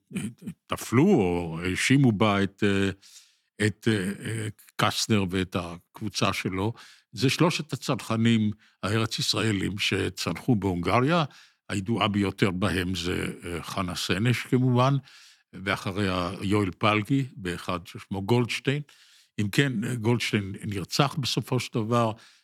או האשימו בה את, את, את קסטנר ואת הקבוצה שלו, זה שלושת הצנחנים הארץ ישראלים שצנחו בהונגריה, הידועה ביותר בהם זה חנה סנש כמובן, ואחריה יואל פלגי, באחד ששמו גולדשטיין. אם כן, גולדשטיין נרצח בסופו של דבר,